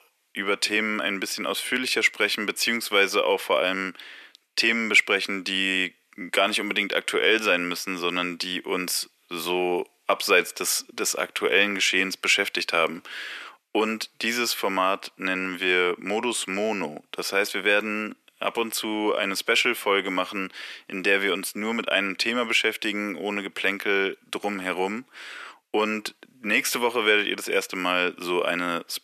über Themen ein bisschen ausführlicher sprechen, beziehungsweise auch vor allem Themen besprechen, die gar nicht unbedingt aktuell sein müssen, sondern die uns. So abseits des, des aktuellen Geschehens beschäftigt haben. Und dieses Format nennen wir Modus Mono. Das heißt, wir werden ab und zu eine Special-Folge machen, in der wir uns nur mit einem Thema beschäftigen, ohne Geplänkel drumherum. Und nächste Woche werdet ihr das erste Mal so eine